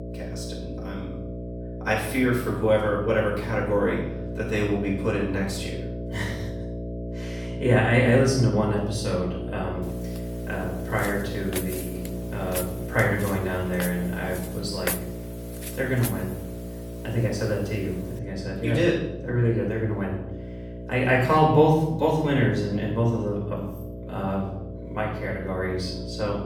and i'm i fear for whoever whatever category that they will be put in next year yeah i i listened to one episode um uh prior to the uh prior to going down there and i was like they're going to win i think i said that to you i think i said yeah, you did they're really good they're going to win i i called both both winners and and both of the of uh my categories so